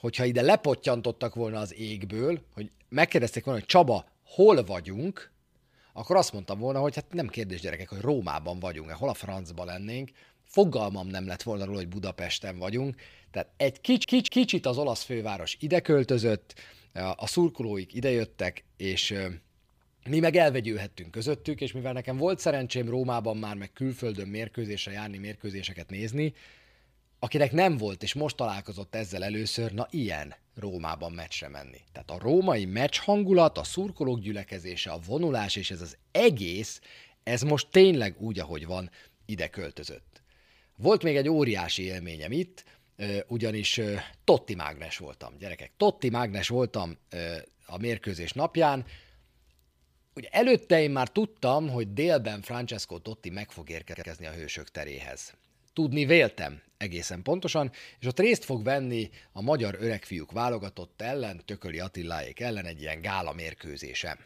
hogyha ide lepottyantottak volna az égből, hogy megkérdezték volna, hogy Csaba, hol vagyunk, akkor azt mondtam volna, hogy hát nem kérdés gyerekek, hogy Rómában vagyunk hol a francba lennénk, fogalmam nem lett volna róla, hogy Budapesten vagyunk, tehát egy kicsit az olasz főváros ide költözött, a szurkolóik idejöttek, és mi meg elvegyülhettünk közöttük, és mivel nekem volt szerencsém Rómában már meg külföldön mérkőzésre járni, mérkőzéseket nézni, akinek nem volt és most találkozott ezzel először, na ilyen Rómában meccsre menni. Tehát a római meccs hangulat, a szurkolók gyülekezése, a vonulás és ez az egész, ez most tényleg úgy, ahogy van, ide költözött. Volt még egy óriási élményem itt, Uh, ugyanis uh, Totti Mágnes voltam, gyerekek. Totti Mágnes voltam uh, a mérkőzés napján. Ugye előtte én már tudtam, hogy délben Francesco Totti meg fog érkezni a hősök teréhez. Tudni véltem egészen pontosan, és ott részt fog venni a magyar öregfiúk válogatott ellen, Tököli Attiláék ellen egy ilyen gála mérkőzése.